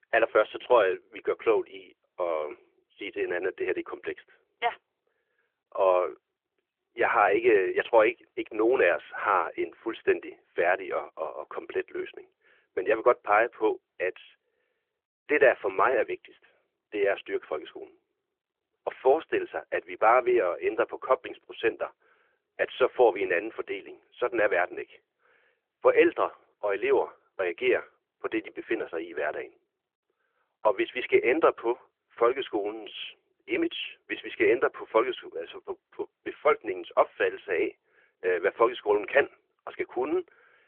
allerførst så tror jeg, at vi gør klogt i at sige til hinanden, at det her det er komplekst. Ja. Og jeg, har ikke, jeg tror ikke, ikke nogen af os har en fuldstændig færdig og, og, og komplet løsning. Men jeg vil godt pege på, at det, der for mig er vigtigst, det er at styrke folkeskolen. Og forestille sig, at vi bare ved at ændre på koblingsprocenter, at så får vi en anden fordeling. Sådan er verden ikke. Forældre og elever reagerer på det, de befinder sig i i hverdagen. Og hvis vi skal ændre på folkeskolens image, hvis vi skal ændre på, altså på, på befolkningens opfattelse af, hvad folkeskolen kan og skal kunne,